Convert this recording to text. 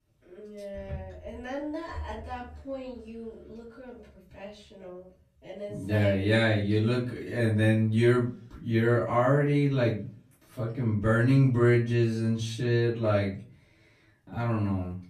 and then at that point you look unprofessional, and it's yeah, yeah. You look, and then you're you're already like fucking burning bridges and shit. Like, I don't know.